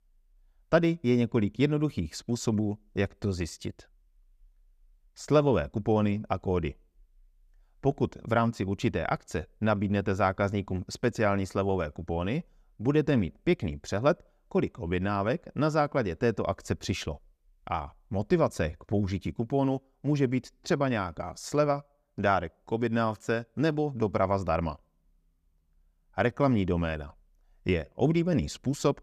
Tady je několik jednoduchých způsobů, jak to zjistit. Slevové kupóny a kódy. Pokud v rámci určité akce nabídnete zákazníkům speciální slevové kupóny, budete mít pěkný přehled, kolik objednávek na základě této akce přišlo. A motivace k použití kupónu může být třeba nějaká sleva, dárek k objednávce nebo doprava zdarma. Reklamní doména. Je oblíbený způsob